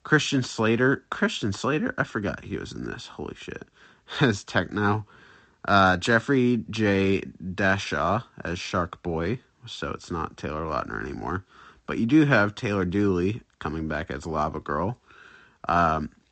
Christian Slater, Christian Slater? I forgot he was in this. Holy shit. As Tech Now. Uh, Jeffrey J. Dashaw as Shark Boy. So it's not Taylor Lautner anymore. But you do have Taylor Dooley coming back as Lava Girl. Um,